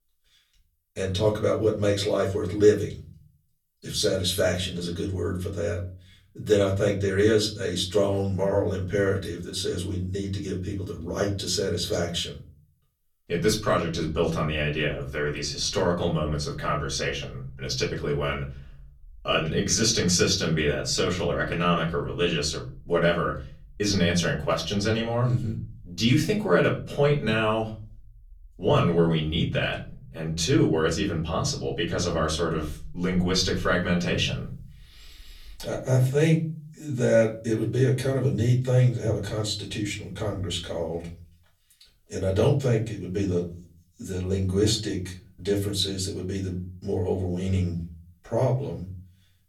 and talk about what makes life worth living, if satisfaction is a good word for that, then I think there is a strong moral imperative that says we need to give people the right to satisfaction. Yeah, this project is built on the idea of there are these historical moments of conversation, and it's typically when an existing system, be that social or economic or religious or whatever, isn't answering questions anymore. Mm-hmm. Do you think we're at a point now? One, where we need that, and two, where it's even possible because of our sort of linguistic fragmentation. I think that it would be a kind of a neat thing to have a constitutional Congress called. And I don't think it would be the, the linguistic differences that would be the more overweening problem.